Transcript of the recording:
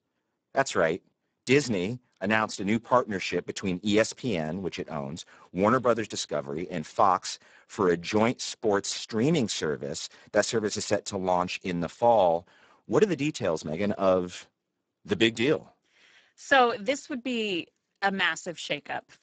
That's right, Disney. Announced a new partnership between ESPN, which it owns, Warner Brothers Discovery, and Fox for a joint sports streaming service. That service is set to launch in the fall. What are the details, Megan, of the big deal? So, this would be a massive shakeup